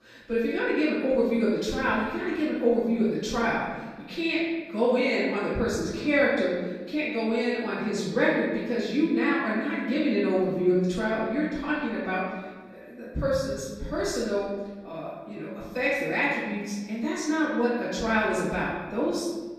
But if you're going to give an overview of the trial, you got to give an overview of the trial. You can't go in on the person's character, can't go in on his record, because you now are not giving an overview of the trial. You're talking about the person's personal, uh, you know, effects, their attributes, and that's not what a trial is about. Those.